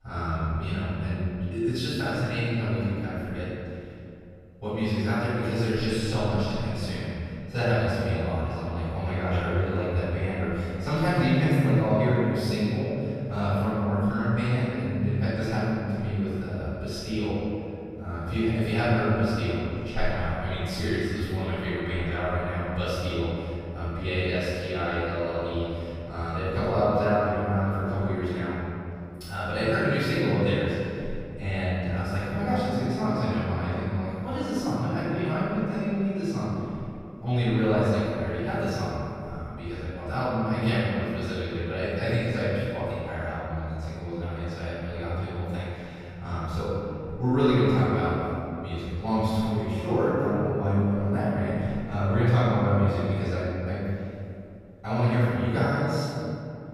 Um, you know, and it's just fascinating how we can kind of forget what music's out there because there's just so much to consume. So that happens to me a lot. Is I'm like, oh my gosh, I really like that band. Or sometimes even if like I'll hear a new single uh, from a more current band, and in fact, this happened to me with uh, Bastille. Uh, if you if you haven't heard of Bastille check them out, I mean, seriously, this is one of my favorite bands out right now, Bastille, uh, B-A-S-T-I-L-L-E, uh, they have a couple albums out, they've been around for a couple years now, uh, but I'd heard a new single of theirs, and I was like, oh my gosh, that's a good song, so I jump on iTunes, and I'm like, oh, what is this song, what, I, you know, I, we, I think we need this song, only to realize, like, I already had the song, uh, because i bought the album, I can't remember specifically, but I, I think because i just bought the entire album, and that single wasn't out yet, so I hadn't really gotten through the whole thing, um, so we're really going to talk about music. Long story short, I don't know why we went on that rant. Uh, we're going to talk more about music because I, I, I want to hear from you guys.